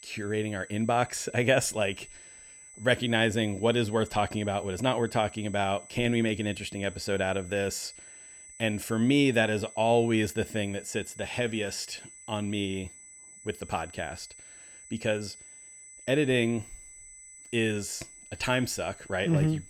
curating our inbox i guess like recognizing what is worth talking about what is not worth talking about can we make an interesting episode out of this and for me that is always the thing that sits the heaviest on me with the podcast because editing is a time suck right mm-hmm. like you